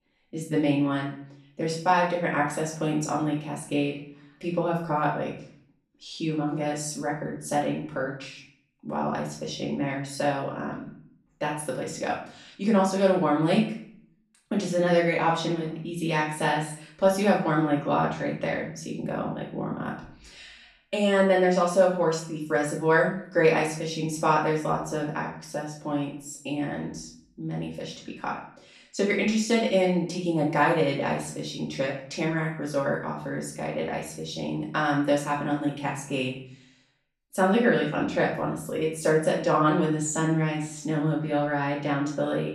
Is the main one. There's five different access points on Lake Cascade. People have caught like humongous record setting perch while ice fishing there. So um that's the place to go. You can also go to Warm Lake, which is another great option with easy access. Plus, you have Warm Lake Lodge right there, so you can go like warm up. And then there's also Horse Thief Reservoir, great ice fishing spot. There's lots of access points and Many fish to be caught. So, if you're interested in taking a guided ice fishing trip, Tamarack Resort offers guided ice fishing. Um, those happen on Lake Cascade. Sounds like a really fun trip, honestly. It starts at dawn with a sunrise snowmobile ride down to the